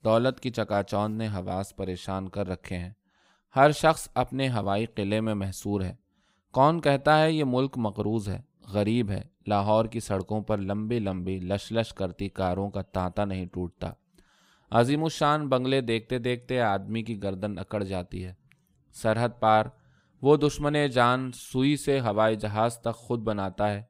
دولت کی چکا چوند نے حواس پریشان کر رکھے ہیں ہر شخص اپنے ہوائی قلعے میں محصور ہے کون کہتا ہے یہ ملک مقروض ہے غریب ہے لاہور کی سڑکوں پر لمبی لمبی لش لش کرتی کاروں کا تانتا نہیں ٹوٹتا عظیم الشان بنگلے دیکھتے دیکھتے آدمی کی گردن اکڑ جاتی ہے سرحد پار وہ دشمن جان سوئی سے ہوائی جہاز تک خود بناتا ہے